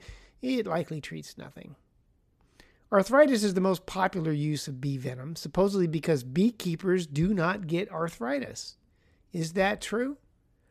it likely treats nothing. Arthritis is the most popular use of bee venom, supposedly because beekeepers do not get arthritis. Is that true?